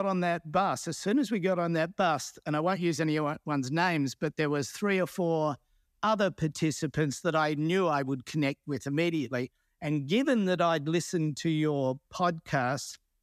on that bus as soon as we got on that bus and i won't use anyone's names but there was three or four other participants that I knew I would connect with immediately. And given that I'd listened to your podcasts,